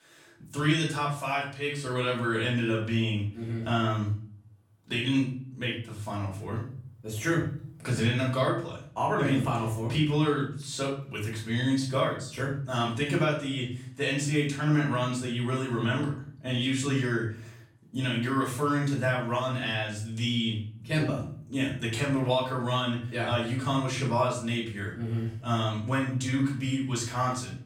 three of the top five picks or whatever it ended up being. Mm-hmm. Um, they didn't make the final four. That's true because they didn't have guard play. Auburn I made mean, the final four. People are so with experienced guards. Sure, um, think about the the NCAA tournament runs that you really remember, and usually you're, you know, you're referring to that run as the Kemba. O- yeah the Kemba Walker run, yeah Yukon uh, was Shabazz Napier. Mm-hmm. Um, when Duke beat Wisconsin,